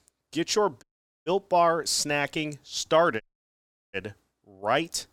get your built bar snacking started right